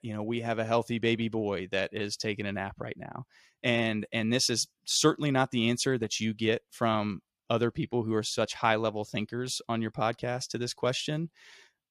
you know we have a healthy baby boy that is taking a nap right now and and this is certainly not the answer that you get from other people who are such high level thinkers on your podcast to this question